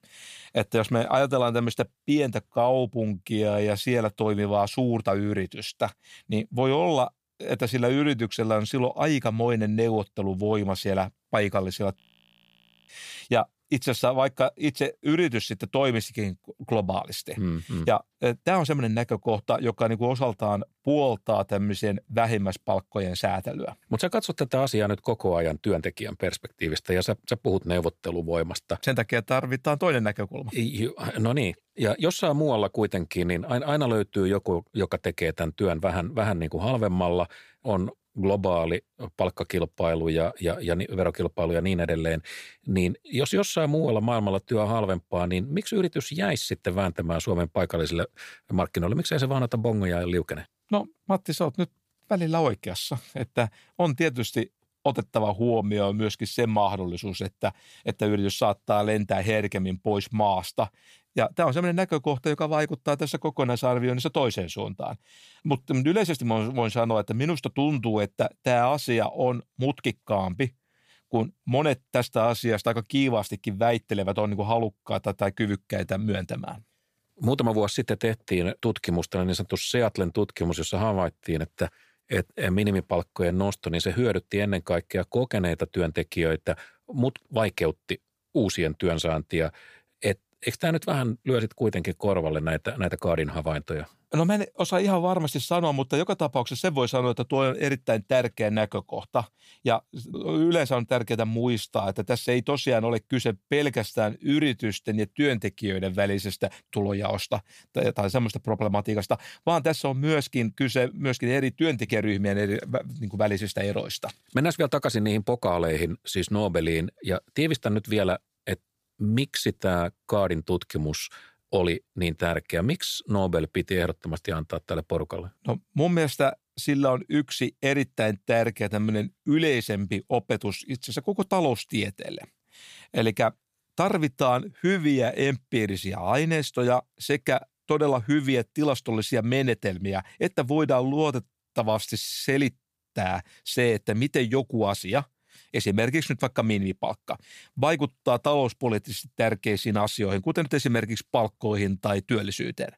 Että jos me ajatellaan tämmöistä pientä kaupunkia ja siellä toimivaa suurta yritystä, niin voi olla, että sillä yrityksellä on silloin aikamoinen neuvotteluvoima siellä paikallisilla Ja itse asiassa, vaikka itse yritys sitten toimisikin globaalisti. Hmm, hmm. Ja tämä on semmoinen näkökohta, joka niin kuin osaltaan puoltaa tämmöisen vähimmäispalkkojen säätelyä. Mutta sä katsot tätä asiaa nyt koko ajan työntekijän perspektiivistä ja sä, sä puhut neuvotteluvoimasta. Sen takia tarvitaan toinen näkökulma. No niin. Ja jossain muualla kuitenkin, niin aina löytyy joku, joka tekee tämän työn vähän, vähän niin kuin halvemmalla, on – globaali palkkakilpailu ja, ja, ja verokilpailu ja niin edelleen, niin jos jossain muualla maailmalla työ on halvempaa, niin miksi yritys jäisi sitten vääntämään Suomen paikallisille markkinoille? Miksei se vaan bongoja ja liukene? No Matti, sä oot nyt välillä oikeassa, että on tietysti otettava huomioon myöskin se mahdollisuus, että, että yritys saattaa lentää herkemmin pois maasta – ja tämä on sellainen näkökohta, joka vaikuttaa tässä kokonaisarvioinnissa toiseen suuntaan. Mutta yleisesti mä voin sanoa, että minusta tuntuu, että tämä asia on mutkikkaampi, kun monet tästä asiasta aika kiivastikin väittelevät, on niin halukkaita tai kyvykkäitä myöntämään. Muutama vuosi sitten tehtiin tutkimusta, niin sanottu Seatlen tutkimus, jossa havaittiin, että että minimipalkkojen nosto, niin se hyödytti ennen kaikkea kokeneita työntekijöitä, mut vaikeutti uusien työnsaantia. Eikö tämä nyt vähän lyösit kuitenkin korvalle näitä kaadin näitä havaintoja? No mä en osaa ihan varmasti sanoa, mutta joka tapauksessa se voi sanoa, että tuo on erittäin tärkeä näkökohta. Ja yleensä on tärkeää muistaa, että tässä ei tosiaan ole kyse pelkästään yritysten ja työntekijöiden välisestä tulojaosta tai semmoista problematiikasta, vaan tässä on myöskin kyse myöskin eri työntekijäryhmien eri, niin kuin välisistä eroista. Mennään vielä takaisin niihin pokaaleihin, siis Nobeliin ja tiivistän nyt vielä miksi tämä Kaadin tutkimus oli niin tärkeä? Miksi Nobel piti ehdottomasti antaa tälle porukalle? No, mun mielestä sillä on yksi erittäin tärkeä yleisempi opetus itse asiassa koko taloustieteelle. Eli tarvitaan hyviä empiirisiä aineistoja sekä todella hyviä tilastollisia menetelmiä, että voidaan luotettavasti selittää se, että miten joku asia, esimerkiksi nyt vaikka minimipalkka, vaikuttaa talouspoliittisesti tärkeisiin asioihin, kuten nyt esimerkiksi palkkoihin tai työllisyyteen.